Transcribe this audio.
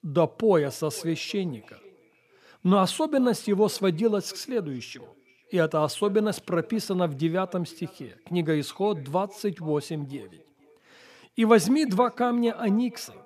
до пояса священника. Но особенность его сводилась к следующему, и эта особенность прописана в 9 стихе, книга Исход 28.9. И возьми два камня Аникса,